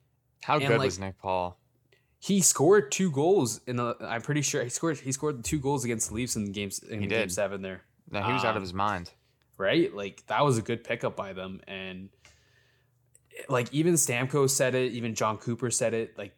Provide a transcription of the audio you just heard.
How and good like, was Nick Paul? He scored two goals in the. I'm pretty sure he scored. He scored two goals against the Leafs in the game. in he game did. seven there. Now he was um, out of his mind. Right, like that was a good pickup by them, and like even Stamkos said it, even John Cooper said it. Like